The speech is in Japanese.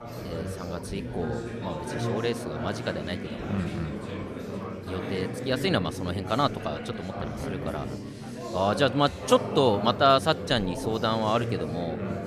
えー、3月以降まあ別に賞レースが間近ではないけども、うんうん、予定つきやすいのはまあその辺かなとかちょっと思ったりもするからじゃあ,まあちょっとまたさっちゃんに相談はあるけども、う